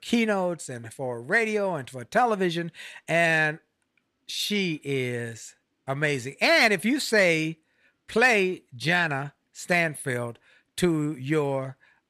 keynotes and for radio and for television. And she is. Amazing. And if you say, play Jana Stanfield to your, uh,